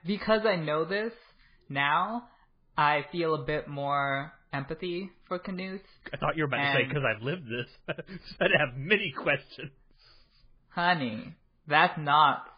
because I know this now. I feel a bit more empathy for canute i thought you were about and, to say because i've lived this so i have many questions honey that's not